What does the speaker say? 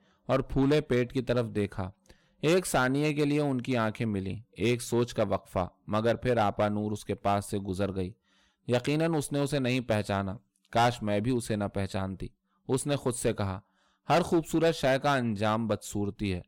اور پھولے پیٹ کی طرف دیکھا ایک ثانیے کے لیے ان کی آنکھیں ملیں ایک سوچ کا وقفہ مگر پھر آپا نور اس کے پاس سے گزر گئی یقیناً اس نے اسے نہیں پہچانا کاش میں بھی اسے نہ پہچانتی اس نے خود سے کہا ہر خوبصورت شے کا انجام بدصورتی ہے